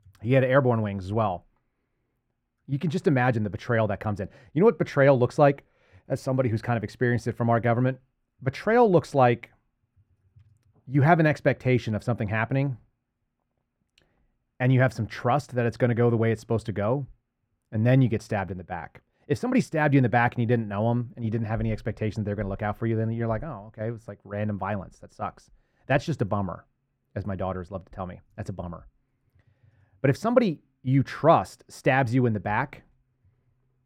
He had airborne wings as well. You can just imagine the betrayal that comes in. You know what betrayal looks like as somebody who's kind of experienced it from our government? Betrayal looks like you have an expectation of something happening and you have some trust that it's going to go the way it's supposed to go. And then you get stabbed in the back. If somebody stabbed you in the back and you didn't know them and you didn't have any expectation that they're going to look out for you, then you're like, oh, okay, it's like random violence. That sucks. That's just a bummer, as my daughters love to tell me. That's a bummer. But if somebody you trust stabs you in the back